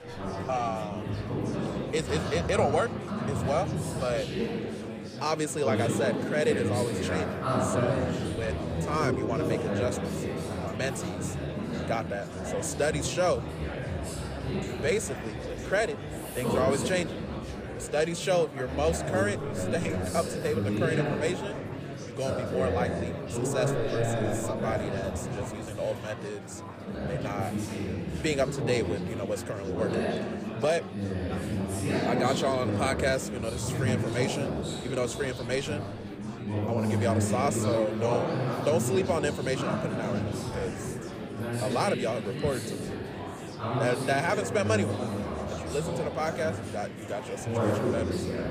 um, it, it, it, it'll work as well. But obviously, like I said, credit is always changing. So, with time, you want to make adjustments. And my mentees got that. So, studies show basically with credit, things are always changing. So, studies show if you're most current, you stay up to date with the current information, you're going to be more likely successful versus somebody that's just using the old methods. They're not being up to date with you know what's currently working, but I got y'all on the podcast. you know this is free information, even though it's free information. I want to give you all the sauce, so don't don't sleep on the information I'm putting out right now because a lot of y'all have reported to me that that haven't spent money with me that you listen to the podcast you got you got your situation better so